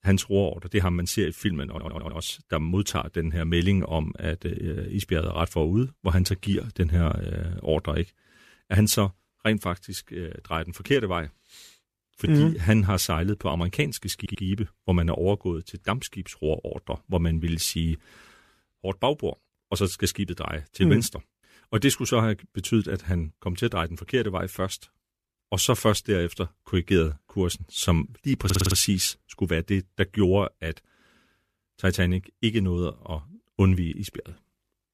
Hans råorder, det har man ser i filmen også, der modtager den her melding om, at øh, isbjerget er ret forude, hvor han så giver den her øh, ordre. ikke? At han så rent faktisk øh, drejer den forkerte vej. Fordi mm. han har sejlet på amerikanske skibe, hvor man er overgået til dampskibe hvor man ville sige hårdt bagbord, og så skal skibet dreje til mm. venstre. Og det skulle så have betydet, at han kom til at dreje den forkerte vej først. Og så først derefter korrigerede kursen, som lige præcis skulle være det, der gjorde, at Titanic ikke nåede at undvige isbjerget.